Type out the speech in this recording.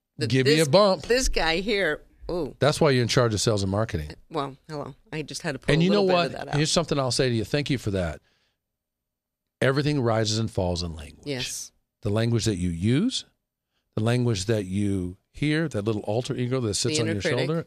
give this, me a bump this guy here ooh that's why you're in charge of sales and marketing well, hello, I just had a and you a know what here's something I'll say to you, thank you for that. Everything rises and falls in language. Yes. The language that you use, the language that you hear, that little alter ego that sits on your critic. shoulder,